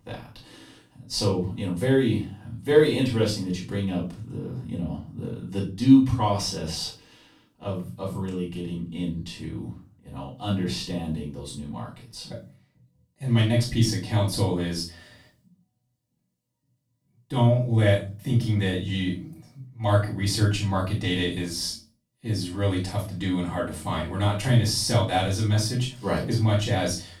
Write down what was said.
that so you know very very interesting that you bring up the you know the the due process of of really getting into you know understanding those new markets and my next piece of counsel is don't let thinking that you market research and market data is is really tough to do and hard to find. We're not trying to sell that as a message, right. As much as